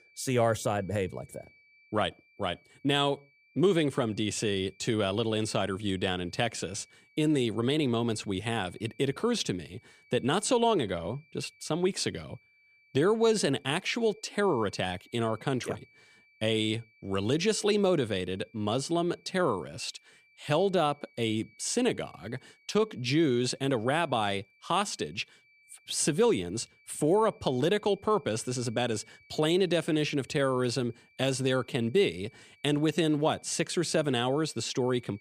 see our side behave like that right, right. now, moving from d c to a little insider view down in Texas, in the remaining moments we have, it, it occurs to me that not so long ago, just some weeks ago, there was an actual terror attack in our country, yeah. a religiously motivated Muslim terrorist. Held up a synagogue, took Jews and a rabbi hostage, f- civilians, for a political purpose. This is about as plain a definition of terrorism as there can be. And within what, six or seven hours, the story